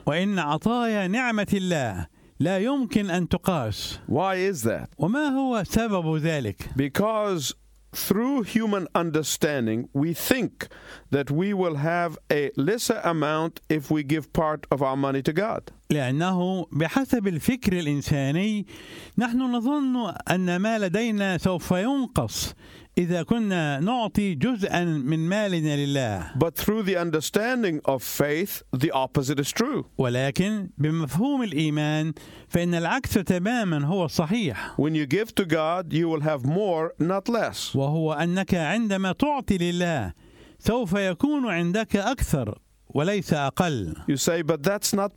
وان عطايا نعمة الله لا يمكن ان تقاس. Why is that? وما هو سبب ذلك؟ Because through human understanding we think that we will have a lesser amount if we give part of our money to God. لأنه بحسب الفكر الإنساني نحن نظن أن ما لدينا سوف ينقص إذا كنا نعطي جزءا من مالنا لله. But through the understanding of faith the opposite is true. ولكن بمفهوم الإيمان فإن العكس تماما هو الصحيح. When you give to God you will have more not less. وهو أنك عندما تعطي لله سوف يكون عندك أكثر وليس أقل. You say, but that's not